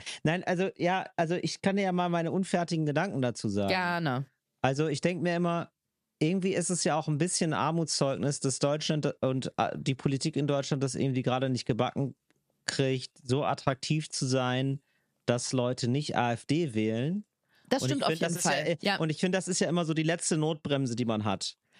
Nein, also ja, also ich kann dir ja mal meine unfertigen Gedanken dazu sagen. Gerne. Also, ich denke mir immer, irgendwie ist es ja auch ein bisschen Armutszeugnis, dass Deutschland und die Politik in Deutschland das irgendwie gerade nicht gebacken kriegt, so attraktiv zu sein, dass Leute nicht AfD wählen. Das und stimmt auch ja, ja. Und ich finde, das ist ja immer so die letzte Notbremse, die man hat.